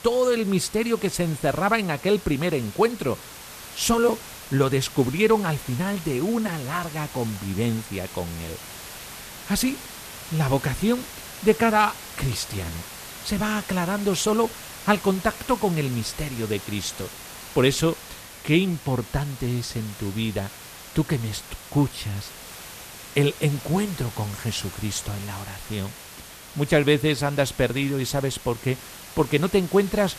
todo el misterio que se encerraba en aquel primer encuentro, solo lo descubrieron al final de una larga convivencia con él. Así, la vocación de cada cristiano se va aclarando solo al contacto con el misterio de Cristo. Por eso, qué importante es en tu vida, tú que me escuchas, el encuentro con Jesucristo en la oración. Muchas veces andas perdido y sabes por qué, porque no te encuentras